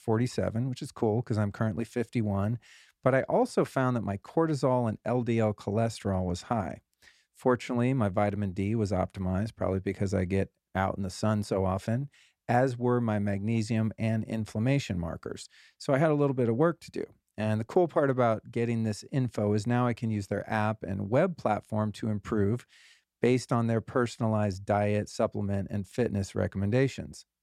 47, which is cool because I'm currently 51, but I also found that my cortisol and LDL cholesterol was high. Fortunately, my vitamin D was optimized, probably because I get out in the sun so often. As were my magnesium and inflammation markers. So I had a little bit of work to do. And the cool part about getting this info is now I can use their app and web platform to improve based on their personalized diet, supplement, and fitness recommendations.